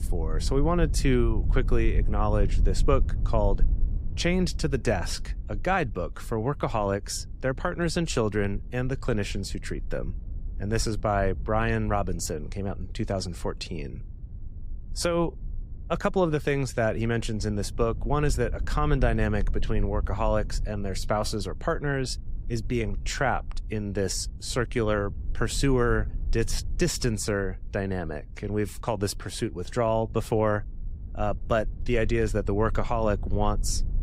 for. So we wanted to quickly acknowledge this book called Chained to the Desk, a guidebook for workaholics, their partners and children, and the clinicians who treat them. And this is by Brian Robinson, came out in 2014. So a couple of the things that he mentions in this book. One is that a common dynamic between workaholics and their spouses or partners is being trapped in this circular pursuer it's distancer dynamic and we've called this pursuit withdrawal before uh, but the idea is that the workaholic wants